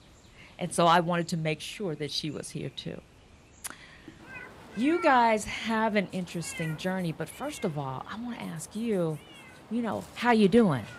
And so I wanted to make sure that she was here too. You guys have an interesting journey, but first of all, I want to ask you, you know, how you doing?